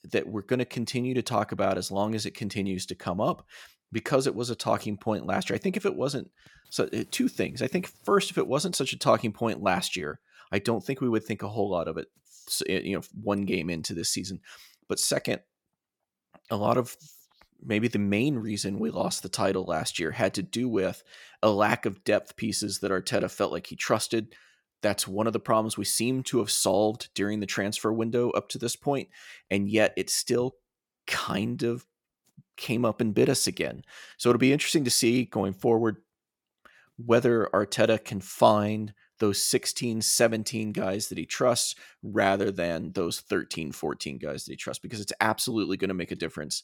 that we're going to continue to talk about as long as it continues to come up, because it was a talking point last year. I think if it wasn't so two things. I think first, if it wasn't such a talking point last year, I don't think we would think a whole lot of it. You know, one game into this season, but second, a lot of Maybe the main reason we lost the title last year had to do with a lack of depth pieces that Arteta felt like he trusted. That's one of the problems we seem to have solved during the transfer window up to this point, and yet it still kind of came up and bit us again. So it'll be interesting to see going forward whether Arteta can find those 16 17 guys that he trusts rather than those 13 14 guys that he trusts because it's absolutely going to make a difference